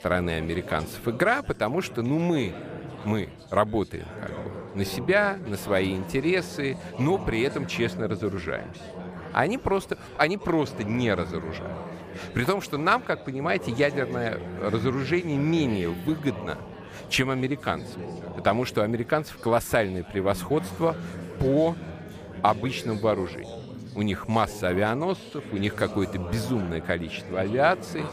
американцев игра, потому что ну, мы, мы работаем как бы на себя, на свои интересы, но при этом честно разоружаемся. Они просто, они просто не разоружаются. При том, что нам, как понимаете, ядерное разоружение менее выгодно, чем американцам. Потому что у американцев колоссальное превосходство по обычным вооружениям. У них масса авианосцев, у них какое-то безумное количество авиации,